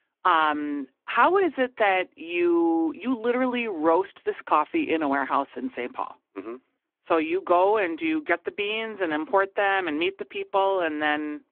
um how is it that you you literally roast this coffee in a warehouse in st paul mm-hmm. so you go and you get the beans and import them and meet the people and then